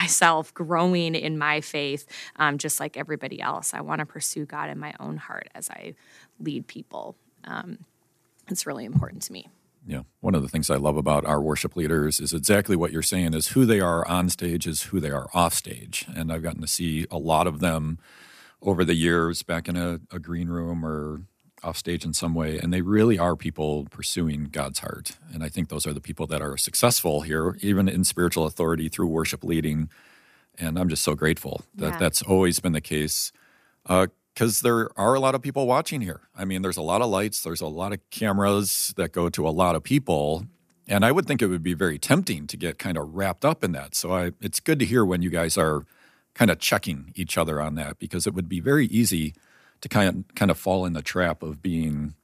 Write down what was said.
growing in my faith, um, just like everybody else. I want to pursue God in my own heart as I lead people. Um, it's really important to me. Yeah, one of the things I love about our worship leaders is exactly what you're saying is who they are on stage is who they are off stage. And I've gotten to see a lot of them over the years back in a, a green room or off stage in some way and they really are people pursuing God's heart. And I think those are the people that are successful here even in spiritual authority through worship leading. And I'm just so grateful. That, yeah. that that's always been the case. Uh because there are a lot of people watching here. I mean, there's a lot of lights, there's a lot of cameras that go to a lot of people, and I would think it would be very tempting to get kind of wrapped up in that. So I it's good to hear when you guys are kind of checking each other on that because it would be very easy to kind of kind of fall in the trap of being